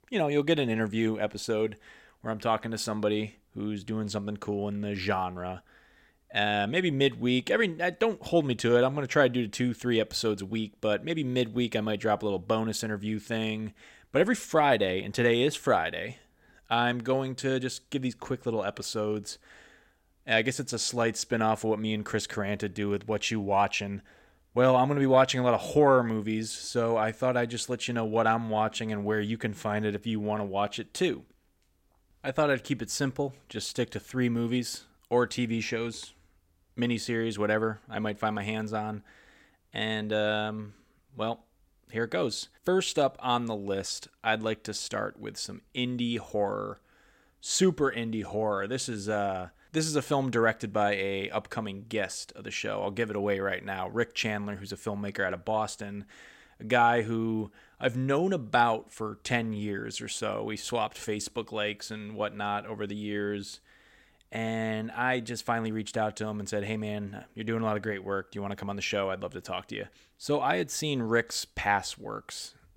you know, you'll get an interview episode where I'm talking to somebody who's doing something cool in the genre. Uh, maybe midweek. Every, uh, don't hold me to it. I'm going to try to do two, three episodes a week. But maybe midweek, I might drop a little bonus interview thing. But every Friday, and today is Friday, I'm going to just give these quick little episodes. I guess it's a slight spinoff of what me and Chris Caranta do with what you watch. And well, I'm going to be watching a lot of horror movies, so I thought I'd just let you know what I'm watching and where you can find it if you want to watch it too. I thought I'd keep it simple, just stick to three movies or TV shows, miniseries, whatever I might find my hands on. And um, well, here it goes. First up on the list, I'd like to start with some indie horror, super indie horror. This is uh this is a film directed by a upcoming guest of the show. i'll give it away right now. rick chandler, who's a filmmaker out of boston, a guy who i've known about for 10 years or so. we swapped facebook likes and whatnot over the years, and i just finally reached out to him and said, hey, man, you're doing a lot of great work. do you want to come on the show? i'd love to talk to you. so i had seen rick's past works,